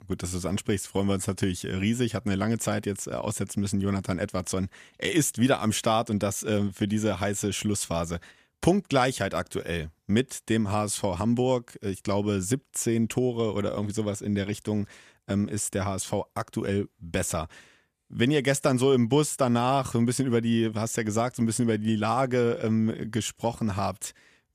gut, dass du es das ansprichst. Freuen wir uns natürlich riesig. Hat eine lange Zeit jetzt aussetzen müssen, Jonathan edwardson Er ist wieder am Start und das für diese heiße Schlussphase. Punktgleichheit aktuell mit dem HSV Hamburg. Ich glaube, 17 Tore oder irgendwie sowas in der Richtung. Ist der HSV aktuell besser? Wenn ihr gestern so im Bus danach ein bisschen über die, was ja gesagt, so ein bisschen über die Lage ähm, gesprochen habt,